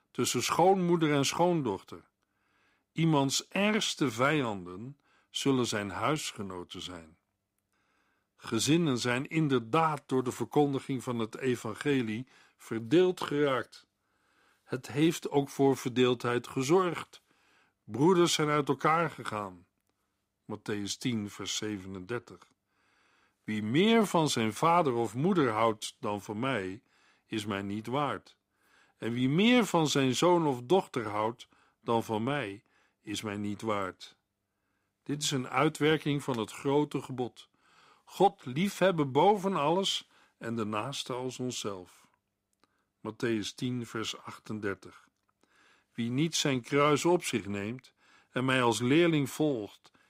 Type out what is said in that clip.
Tussen schoonmoeder en schoondochter. Iemands ergste vijanden zullen zijn huisgenoten zijn. Gezinnen zijn inderdaad door de verkondiging van het evangelie verdeeld geraakt. Het heeft ook voor verdeeldheid gezorgd. Broeders zijn uit elkaar gegaan. Matthäus 10, vers 37. Wie meer van zijn vader of moeder houdt dan van mij, is mij niet waard. En wie meer van zijn zoon of dochter houdt dan van mij, is mij niet waard. Dit is een uitwerking van het grote gebod. God liefhebben boven alles en de naaste als onszelf. Matthäus 10, vers 38. Wie niet zijn kruis op zich neemt en mij als leerling volgt,